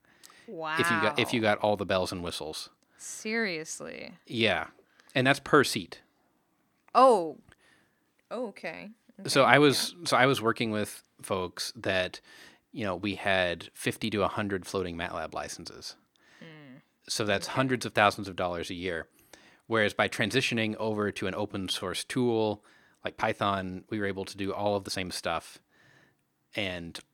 wow if you got if you got all the bells and whistles seriously yeah and that's per seat oh, oh okay. okay so i was yeah. so i was working with folks that you know we had 50 to 100 floating matlab licenses mm. so that's okay. hundreds of thousands of dollars a year Whereas by transitioning over to an open source tool like Python, we were able to do all of the same stuff and